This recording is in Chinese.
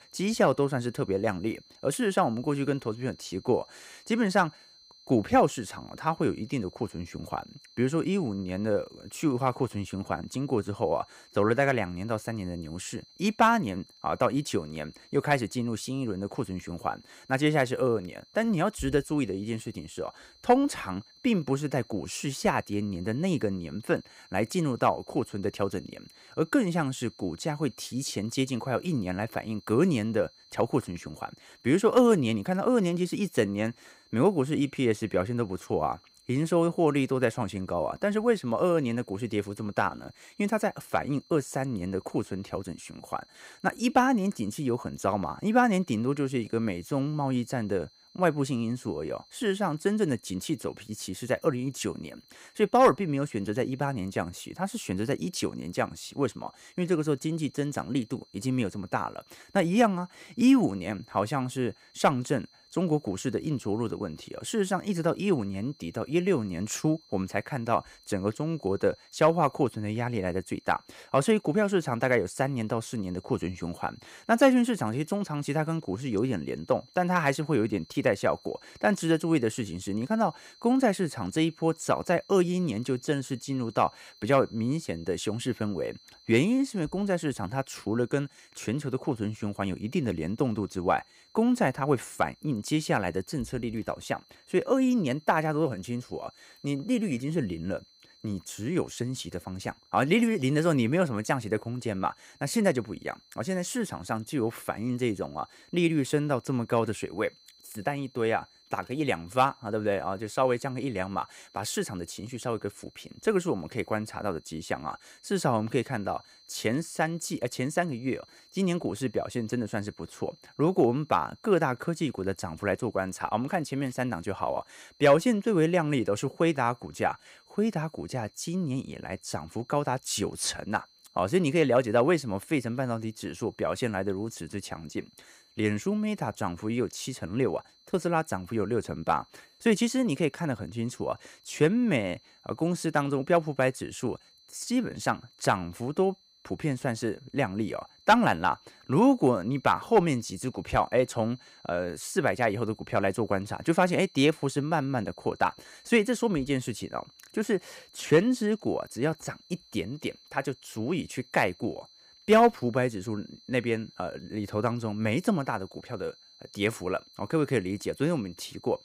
绩效都算是特别靓丽。而事实上，我们过去跟投资朋友提过，基本上。股票市场啊，它会有一定的库存循环。比如说，一五年的去化库存循环经过之后啊，走了大概两年到三年的牛市。一八年啊，到一九年又开始进入新一轮的库存循环。那接下来是二二年。但你要值得注意的一件事情是哦，通常并不是在股市下跌年的那个年份来进入到库存的调整年，而更像是股价会提前接近快要一年来反映隔年的调库存循环。比如说二二年，你看到二二年其实一整年。美国股市 EPS 表现都不错啊，营收、获利都在创新高啊。但是为什么二二年的股市跌幅这么大呢？因为它在反映二三年的库存调整循环。那一八年景气有很糟嘛？一八年顶多就是一个美中贸易战的外部性因素而已、哦。事实上，真正的景气走疲其是在二零一九年。所以鲍尔并没有选择在一八年降息，他是选择在一九年降息。为什么？因为这个时候经济增长力度已经没有这么大了。那一样啊，一五年好像是上证。中国股市的硬着陆的问题啊、哦，事实上，一直到一五年底到一六年初，我们才看到整个中国的消化库存的压力来的最大。好、哦，所以股票市场大概有三年到四年的库存循环。那债券市场其实中长期它跟股市有点联动，但它还是会有一点替代效果。但值得注意的事情是你看到公债市场这一波，早在二一年就正式进入到比较明显的熊市氛围。原因是因为公债市场它除了跟全球的库存循环有一定的联动度之外，公债它会反映。接下来的政策利率导向，所以二一年大家都很清楚啊，你利率已经是零了，你只有升息的方向啊。利率零的时候，你没有什么降息的空间嘛？那现在就不一样啊，现在市场上就有反映这种啊，利率升到这么高的水位。子弹一堆啊，打个一两发啊，对不对啊？就稍微降个一两码，把市场的情绪稍微给抚平，这个是我们可以观察到的迹象啊。至少我们可以看到前三季，呃前三个月、啊，今年股市表现真的算是不错。如果我们把各大科技股的涨幅来做观察，我们看前面三档就好啊。表现最为亮丽的是辉达股价，辉达股价今年以来涨幅高达九成呐、啊。好、哦，所以你可以了解到为什么费城半导体指数表现来的如此之强劲，脸书 Meta 涨幅也有七成六啊，特斯拉涨幅有六成八，所以其实你可以看得很清楚啊，全美呃公司当中标普百指数基本上涨幅都。普遍算是靓丽哦，当然啦，如果你把后面几只股票，哎，从呃四百家以后的股票来做观察，就发现，哎，跌幅是慢慢的扩大，所以这说明一件事情哦，就是全指股只要涨一点点，它就足以去盖过、哦、标普五百指数那边，呃里头当中没这么大的股票的、呃、跌幅了，哦，各位可以理解。昨天我们提过